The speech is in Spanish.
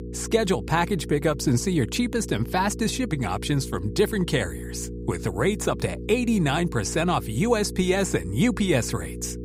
Schedule package pickups and see your cheapest and fastest shipping options from different carriers with rates up to 89% off USPS and UPS rates